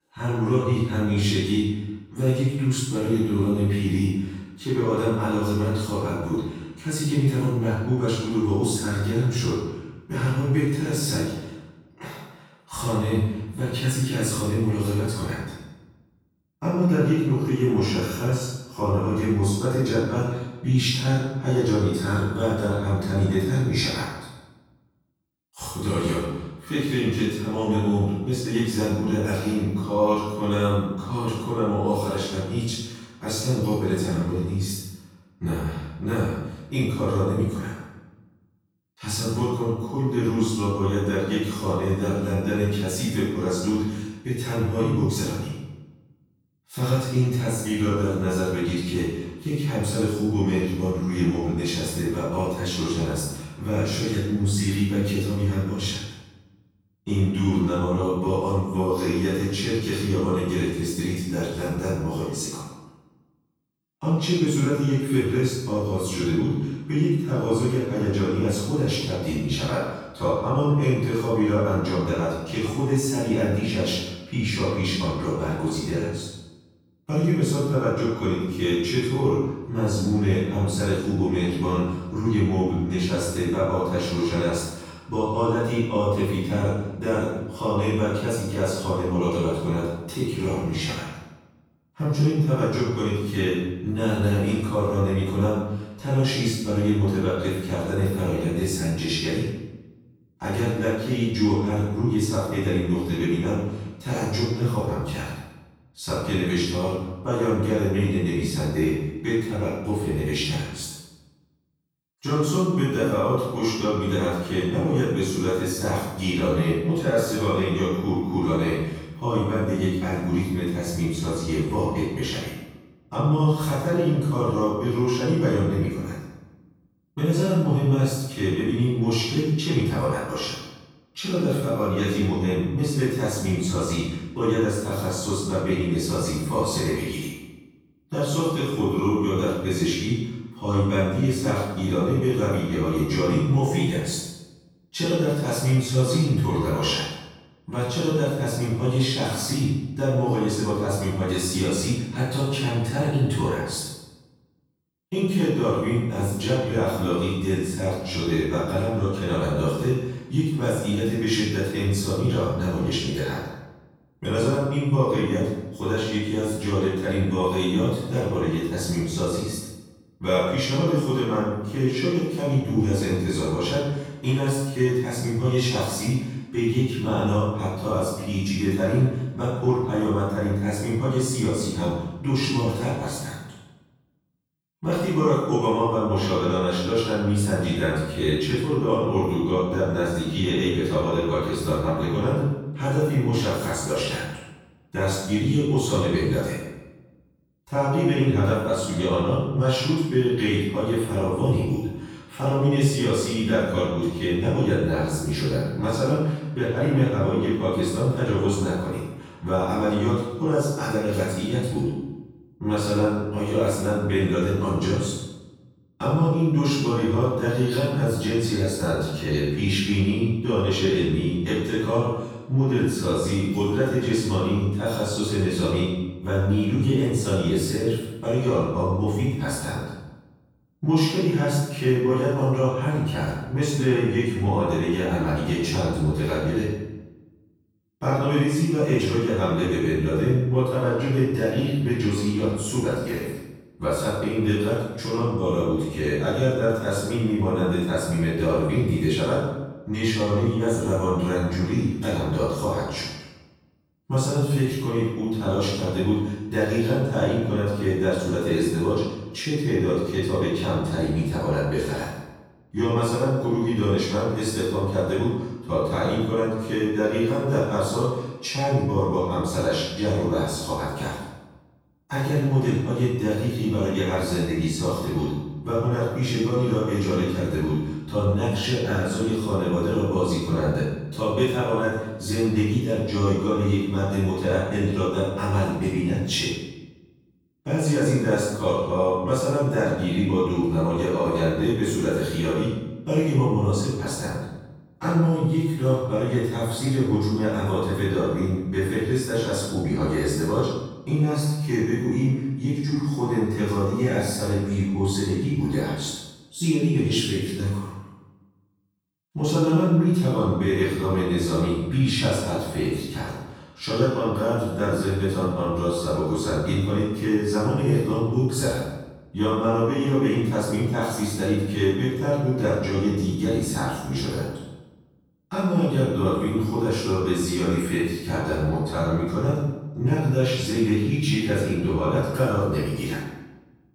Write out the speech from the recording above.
همراهی همیشگی و یک دوست برای دوران پیری که به آدم علاقمند خواهد بود کسی که میتوان محبوبش بود و با او سرگرم شد به هر حال بهتر از سگ خانه و کسی که از خانه مراقبت کند اما در یک نقطه مشخص خانه های مثبت جدول بیشتر هیجانی تر و در هم تنیده تر می شوند. خدایا فکر اینکه تمام عمر مثل یک زنبور عقیم کار کنم کار کنم و آخرش هم هیچ اصلا قابل تحمل نیست. نه نه این کار را نمی کنم. تصور کن کل روز را باید در یک خانه در لندن کثیف پر از دود به تنهایی بگذرانی. فقط این تصویر را در نظر بگیر که یک همسر خوب و مهربان روی مبل نشسته و آتش روشن است و شاید موسیقی و کتابی هم باشد. این دور نما را با آن واقعیت چرک خیابان گریت استریت در لندن مقایسه کن. آنچه به صورت یک فهرست آغاز شده بود به یک تقاضای هیجانی از خودش تبدیل می شود تا همان انتخابی را انجام دهد که خود سریع اندیشش پیشا پیش آن را برگزیده است. برای مثال توجه کنید که چطور مضمون همسر خوب و مهربان روی مبل نشسته و آتش روشن است با حالتی عاطفی تر در خانه و کسی که از خانه مراقبت کند تکرار می شود. همچنین توجه کنید که نه نه این کار را نمی کنم تلاشی است برای متوقف کردن فرایند سنجشگری اگر لکه ای جوهر روی صفحه در این نقطه ببینم تعجب نخواهم کرد سبک نوشتار بیانگر میل نویسنده به توقف نوشتن است. جانسون به دفعات هشدار می دهد که نباید به صورت سخت گیرانه، متعصبانه یا کورکورانه پایبند یک الگوریتم تصمیم سازی واحد بشویم. اما خطر این کار را به روشنی بیان نمی کند. به نظرم مهم است که ببینیم مشکل چه می تواند باشد. چرا در فعالیتی مهم مثل تصمیم سازی باید از تخصص و بهین سازی فاصله بگیریم؟ در ساخت خودرو یا در پزشکی پایبندی سخت گیرانه به رویه های جاری مفید است؟ چرا در تصمیم سازی این طور نباشد؟ و چرا در تصمیم های شخصی در مقایسه با تصمیم سیاسی حتی کمتر این طور است؟ اینکه داروین از جبر اخلاقی دل سرد شده و قلم را کنار انداخته یک وضعیت به شدت انسانی را نمایش می دهد. به نظرم این واقعیت خودش یکی از جالبترین واقعیات درباره تصمیم سازی است و پیشنهاد خود من که شاید کمی دور از انتظار باشد این است که تصمیم های شخصی به یک معنا حتی از پیچیده ترین و پرپیامدترین تصمیم های سیاسی هم دشوارتر هستند. وقتی باراک اوباما و مشاورانش داشتند میسنجیدند که چطور به آن اردوگاه در نزدیکی ایبتاباد پاکستان حمله کنند، هدفی مشخص داشتند. دستگیری اسامه بن لادن تعقیب این هدف از سوی آنان مشروط به قیدهای فراوانی بود. فرامین سیاسی در کار بود که نباید نقض می شدند. مثلا به حریم هوایی پاکستان تجاوز نکنید و عملیات پر از عدم قطعیت بود مثلا آیا اصلا بن لادن آنجاست؟ اما این دشواری ها دقیقا از جنسی هستند که پیش بینی، دانش علمی، ابتکار، مدلسازی، سازی، قدرت جسمانی، تخصص نظامی و نیروی انسانی صرف برای آنها مفید هستند. مشکلی هست که باید آن را حل کرد مثل یک معادله عملی چند متغیره. برنامه ریزی و اجرای حمله به بنلادن با توجه دقیق به جزئیات صورت گرفت و سطح این دقت چنان بالا بود که اگر در تصمیمی مانند تصمیم داروین دیده شود نشانه ای از روان رنجوری قلمداد خواهد شد. مثلا فکر کنید او تلاش کرده بود دقیقا تعیین کند که در صورت ازدواج چه تعداد کتاب کمتری میتواند بخرد. یا مثلا گروهی دانشمند استخدام کرده بود تا تعیین کنند که دقیقا در هر سال چند بار با همسرش جر و بحث خواهد کرد. اگر مدل دقیقی برای هر زندگی ساخته بود و هنر پیشگانی را اجاره کرده بود تا نقش اعضای خانواده را بازی کنند تا بتواند زندگی در جایگاه یک مرد متعهل را در عمل ببیند چه؟ بعضی از این دستکارها مثلا درگیری با دورنمای آینده به صورت خیالی برای ما مناسب هستند. اما یک راه برای تفسیر حجوم عواطف داروین به فهرستش از خوبیهای ازدواج این است که بگوییم یک جور خود انتقادی از سر بی بوده است. زیادی بهش فکر نکن. مسلما می توان به اقدام نظامی بیش از حد فکر کرد. شاید آنقدر در ذهنتان آن را سبک و سنگین کنید که زمان اقدام بگذرد. یا منابعی را به این تصمیم تخصیص دهید که بهتر بود در جای دیگری صرف می شدند. اما اگر داروین خودش را به زیادی فکر کردن متهم می کند، نقدش زیل هیچ یک از این دو حالت قرار نمی گیرد.